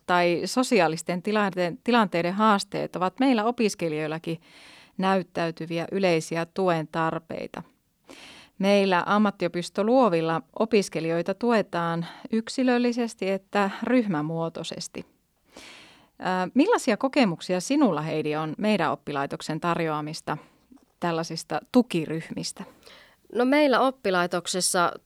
tai sosiaalisten tilante- tilanteiden haasteet ovat meillä opiskelijoillakin näyttäytyviä yleisiä tuen tarpeita. Meillä ammattiopistoluovilla opiskelijoita tuetaan yksilöllisesti että ryhmämuotoisesti. Millaisia kokemuksia sinulla, Heidi, on meidän oppilaitoksen tarjoamista tällaisista tukiryhmistä? No meillä oppilaitoksessa